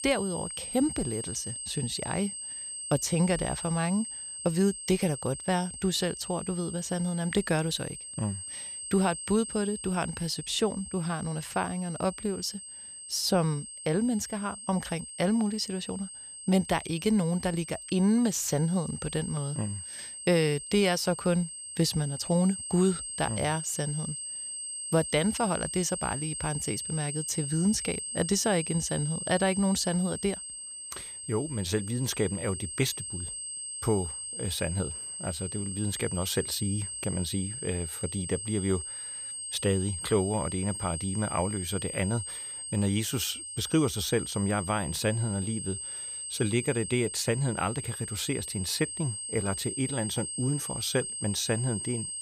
derudover kæmpe lettelse, synes jeg, og tænker det er for mange og vide, det kan da godt være, du selv tror, du ved, hvad sandheden er, men det gør du så ikke. Mm. Du har et bud på det, du har en perception, du har nogle erfaringer, en oplevelse, som alle mennesker har omkring alle mulige situationer, men der er ikke nogen, der ligger inde med sandheden på den måde. Mm. Øh, det er så kun, hvis man er troende, Gud, der mm. er sandheden. Hvordan forholder det så bare lige i parentes bemærket til videnskab? Er det så ikke en sandhed? Er der ikke nogen sandheder der? Jo, men selv videnskaben er jo det bedste bud på sandhed. Altså det vil videnskaben også selv sige, kan man sige. Fordi der bliver vi jo stadig klogere, og det ene paradigme afløser det andet. Men når Jesus beskriver sig selv som jeg, vejen, sandheden og livet, så ligger det det, at sandheden aldrig kan reduceres til en sætning eller til et eller andet sådan uden for os selv. Men sandheden det er en